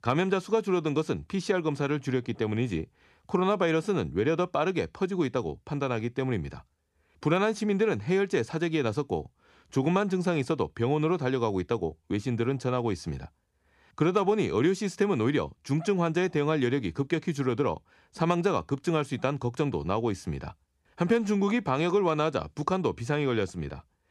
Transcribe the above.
감염자 수가 줄어든 것은 PCR 검사를 줄였기 때문이지 코로나 바이러스는 외려 더 빠르게 퍼지고 있다고 판단하기 때문입니다. 불안한 시민들은 해열제 사재기에 나섰고 조금만 증상이 있어도 병원으로 달려가고 있다고 외신들은 전하고 있습니다. 그러다 보니 의료 시스템은 오히려 중증 환자에 대응할 여력이 급격히 줄어들어 사망자가 급증할 수 있다는 걱정도 나오고 있습니다. 한편 중국이 방역을 완화하자 북한도 비상이 걸렸습니다.